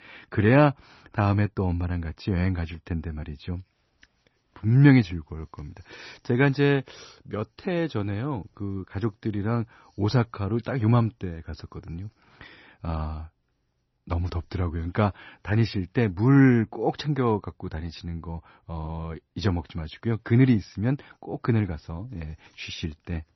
그래야 다음에 또 엄마랑 같이 여행 가줄 텐데 말이죠. 분명히 즐거울 겁니다. 제가 이제 몇해 전에요. 그 가족들이랑 오사카로 딱 요맘때 갔었거든요. 아, 너무 덥더라고요. 그러니까, 다니실 때물꼭 챙겨 갖고 다니시는 거, 어, 잊어먹지 마시고요. 그늘이 있으면 꼭 그늘 가서, 예, 쉬실 때,